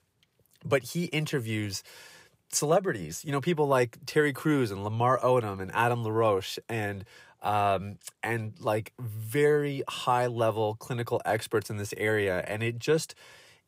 but he interviews celebrities you know people like Terry Crews and Lamar Odom and Adam Laroche and um and like very high level clinical experts in this area and it just